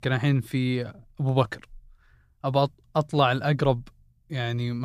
الحين في أبو بكر أبى أطلع الأقرب يعني